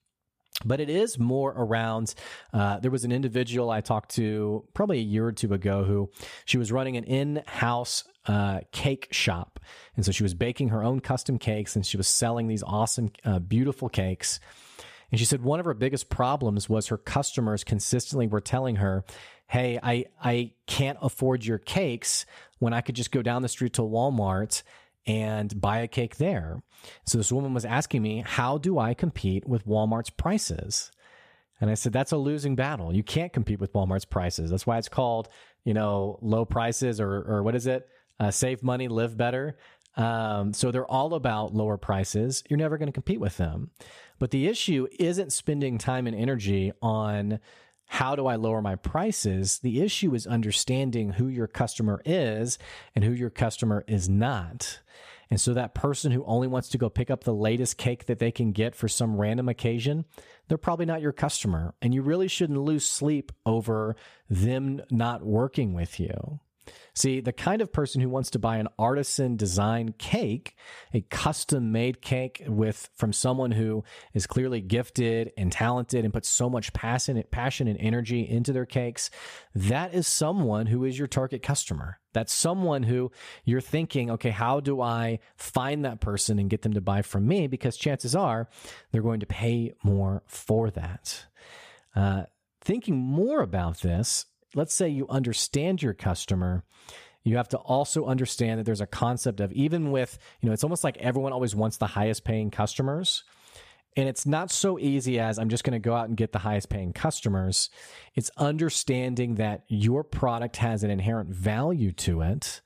But it is more around uh, there was an individual I talked to probably a year or two ago who she was running an in house uh, cake shop. And so she was baking her own custom cakes and she was selling these awesome, uh, beautiful cakes. And she said, one of her biggest problems was her customers consistently were telling her, Hey, I, I can't afford your cakes when I could just go down the street to Walmart and buy a cake there. So this woman was asking me, how do I compete with Walmart's prices? And I said, that's a losing battle. You can't compete with Walmart's prices. That's why it's called, you know, low prices or, or what is it? Uh, save money, live better. Um, so they're all about lower prices. You're never going to compete with them. But the issue isn't spending time and energy on how do I lower my prices? The issue is understanding who your customer is and who your customer is not. And so that person who only wants to go pick up the latest cake that they can get for some random occasion, they're probably not your customer. And you really shouldn't lose sleep over them not working with you. See, the kind of person who wants to buy an artisan design cake, a custom made cake with, from someone who is clearly gifted and talented and puts so much passion and energy into their cakes, that is someone who is your target customer. That's someone who you're thinking, okay, how do I find that person and get them to buy from me? Because chances are they're going to pay more for that. Uh, thinking more about this, Let's say you understand your customer. You have to also understand that there's a concept of even with, you know, it's almost like everyone always wants the highest paying customers. And it's not so easy as I'm just going to go out and get the highest paying customers. It's understanding that your product has an inherent value to it.